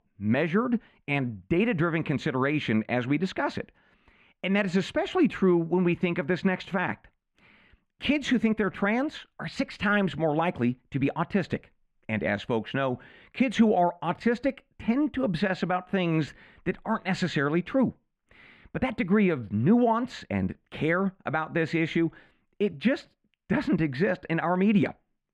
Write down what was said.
Measured and data driven consideration as we discuss it. And that is especially true when we think of this next fact kids who think they're trans are six times more likely to be autistic. And as folks know, kids who are autistic tend to obsess about things that aren't necessarily true. But that degree of nuance and care about this issue, it just doesn't exist in our media.